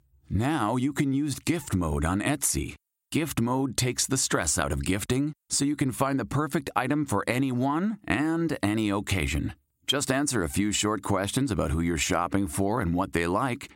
Now you can use gift mode on Etsy. Gift mode takes the stress out of gifting so you can find the perfect item for anyone and any occasion. Just answer a few short questions about who you're shopping for and what they like,